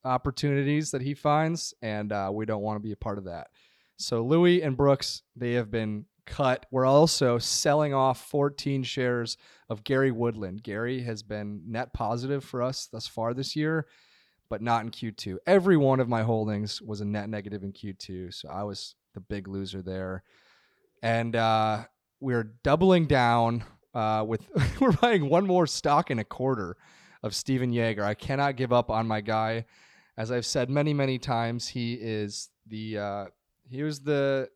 opportunities that he finds, and uh, we don't want to be a part of that. So, Louis and Brooks, they have been cut. We're also selling off 14 shares of Gary Woodland. Gary has been net positive for us thus far this year, but not in Q2. Every one of my holdings was a net negative in Q2, so I was the big loser there. And uh, we're doubling down uh with we're buying one more stock in a quarter of Steven Yeager. I cannot give up on my guy. As I've said many, many times, he is the uh he was the